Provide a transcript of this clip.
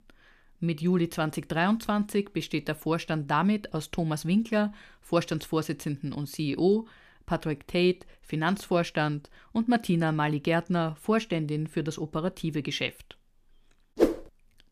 Mit Juli 2023 besteht der Vorstand damit aus Thomas Winkler, Vorstandsvorsitzenden und CEO, Patrick Tate, Finanzvorstand und Martina Mali-Gärtner, Vorständin für das operative Geschäft.